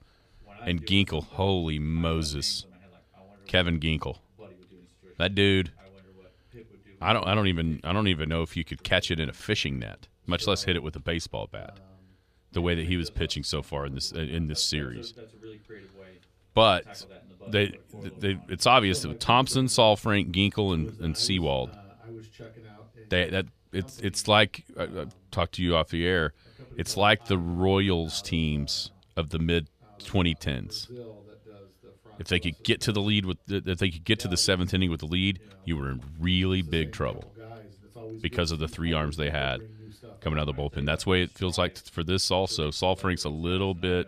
and Ginkle holy moses Kevin Ginkle that dude i don't i don't even i don't even know if you could catch it in a fishing net much less hit it with a baseball bat the way that he was pitching so far in this in this series but they, they they it's obvious that with Thompson, sol frank ginkel and and seawald they that it's it's like I, I talked to you off the air it's like the Royals teams of the mid 2010s if they could get to the lead with if they could get to the seventh inning with the lead, you were in really big trouble because of the three arms they had coming out of the bullpen that's why it feels like for this also Sol Frank's a little